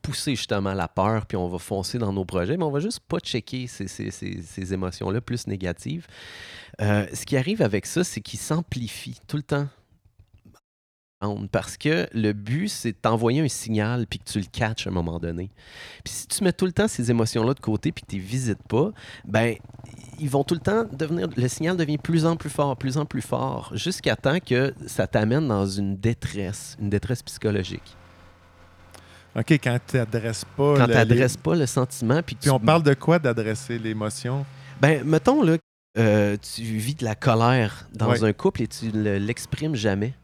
justement la peur puis on va foncer dans nos projets, mais on va juste pas checker ces, ces, ces, ces émotions-là plus négatives. Euh, ce qui arrive avec ça, c'est qu'ils s'amplifient tout le temps background parce que le but, c'est d'envoyer de un signal puis que tu le catches à un moment donné. Puis si tu mets tout le temps ces émotions-là de côté puis que tu les visites pas, ben ils vont tout le temps devenir. Le signal devient plus en plus fort, plus en plus fort, jusqu'à temps que ça t'amène dans une détresse, une détresse psychologique. OK, quand tu n'adresses pas, les... pas le sentiment. Puis, puis tu... on parle de quoi, d'adresser l'émotion Ben, mettons là, tu vis de la colère dans oui. un couple et tu ne l'exprimes jamais.